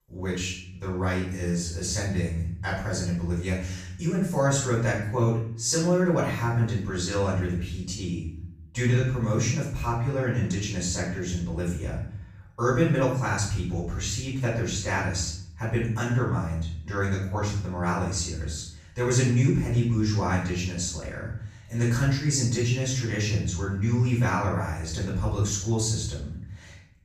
which the right is ascending at present in bolivia. un Forrest wrote that quote, similar to what happened in brazil under the pt, due to the promotion of popular and indigenous sectors in bolivia, urban middle class people perceived that their status had been undermined during the course of the morales years. there was a new petty bourgeois indigenous layer, and the country's indigenous traditions were newly valorized in the public school system.